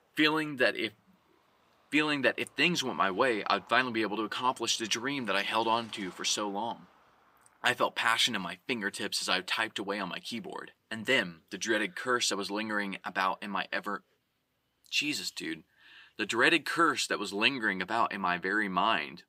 Feeling that if, feeling that if things went my way, I'd finally be able to accomplish the dream that I held on to for so long, I felt passion in my fingertips as I typed away on my keyboard. And then the dreaded curse that was lingering about in my ever—Jesus, dude—the dreaded curse that was lingering about in my very mind,